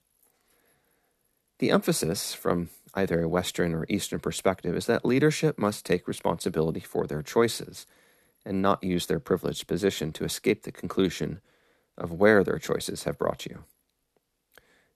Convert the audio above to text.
The emphasis, from either a Western or Eastern perspective, is that leadership must take responsibility for their choices. And not use their privileged position to escape the conclusion of where their choices have brought you.